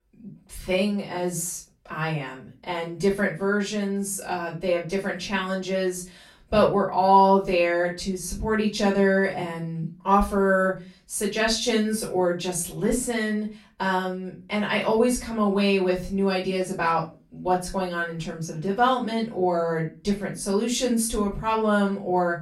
thing as I am, and different versions. Uh, they have different challenges, but we're all there to support each other and offer suggestions or just listen. Um, and I always come away with new ideas about what's going on in terms of development or different solutions to a problem or